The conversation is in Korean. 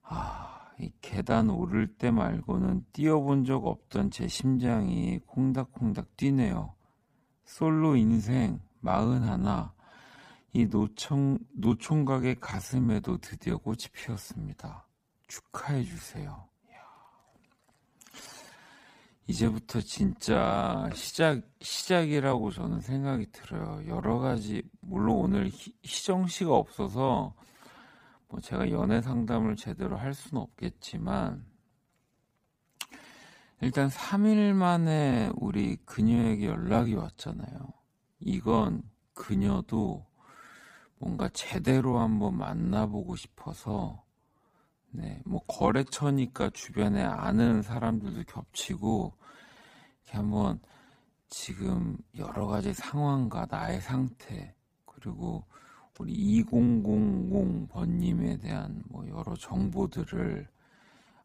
아이 계단 오를 때 말고는 뛰어본 적 없던 제 심장이 콩닥콩닥 뛰네요. 솔로 인생 41이 노총각의 가슴에도 드디어 꽃이 피었습니다. 축하해주세요. 이제부터 진짜 시작 시작이라고 저는 생각이 들어요. 여러 가지 물론 오늘 시정 씨가 없어서 뭐 제가 연애 상담을 제대로 할 수는 없겠지만 일단 3일 만에 우리 그녀에게 연락이 왔잖아요. 이건 그녀도 뭔가 제대로 한번 만나보고 싶어서 네뭐 거래처니까 주변에 아는 사람들도 겹치고 이렇게 한번 지금 여러 가지 상황과 나의 상태 그리고 우리 0 0 0 0 번님에 대한 뭐 여러 정보들을